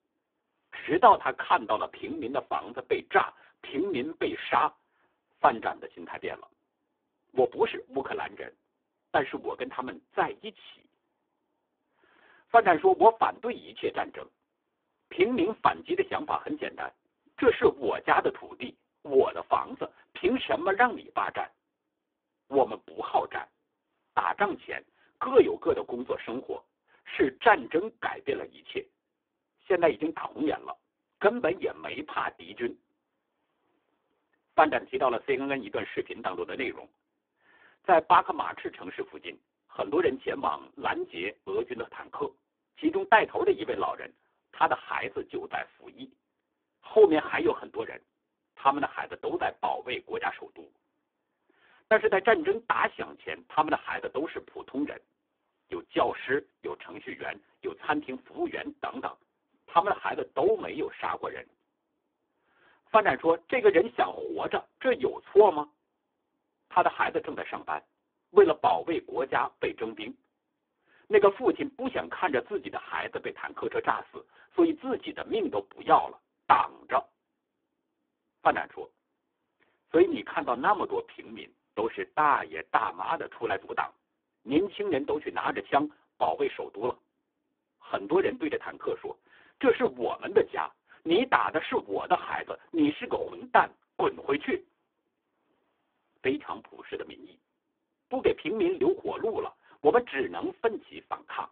。直到他看到了平民的房子被炸，平民被杀，范展的心态变了。”我不是乌克兰人，但是我跟他们在一起。范展说：“我反对一切战争，平民反击的想法很简单，这是我家的土地，我的房子，凭什么让你霸占？我们不好战，打仗前各有各的工作生活，是战争改变了一切。现在已经打红眼了，根本也没怕敌军。”范展提到了 C N N 一段视频当中的内容。在巴克马赤城市附近，很多人前往拦截俄军的坦克。其中带头的一位老人，他的孩子就在服役。后面还有很多人，他们的孩子都在保卫国家首都。但是在战争打响前，他们的孩子都是普通人，有教师、有程序员、有餐厅服务员等等，他们的孩子都没有杀过人。范展说：“这个人想活着，这有错吗？”他的孩子正在上班，为了保卫国家被征兵。那个父亲不想看着自己的孩子被坦克车炸死，所以自己的命都不要了，挡着。范展说：“所以你看到那么多平民都是大爷大妈的出来阻挡，年轻人都去拿着枪保卫首都了。很多人对着坦克说：‘这是我们的家，你打的是我的孩子，你是个混蛋，滚回去。’”非常朴实的民意，不给平民留活路了，我们只能奋起反抗